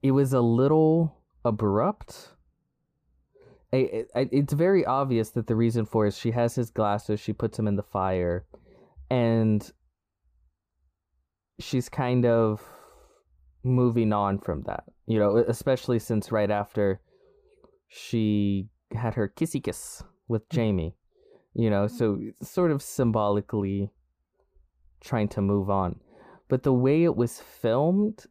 it was a little abrupt it's very obvious that the reason for it is she has his glasses she puts them in the fire and she's kind of moving on from that you know especially since right after she had her kissy kiss with Jamie you know so sort of symbolically trying to move on but the way it was filmed